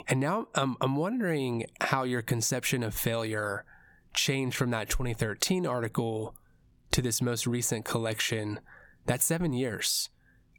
And now I'm um, I'm wondering how your conception of failure changed from that 2013 article to this most recent collection. That's seven years.